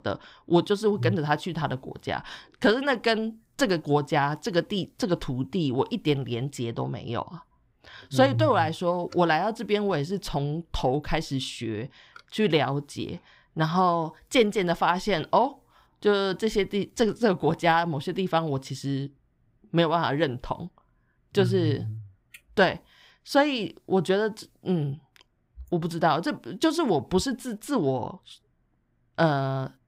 的，我就是会跟着他去他的国家。可是那跟这个国家、这个地、这个土地，我一点连接都没有啊。所以对我来说，我来到这边，我也是从头开始学、去了解，然后渐渐的发现，哦，就是这些地、这个这个国家某些地方，我其实。没有办法认同，就是、mm-hmm. 对，所以我觉得，嗯，我不知道，这就是我不是自自我，呃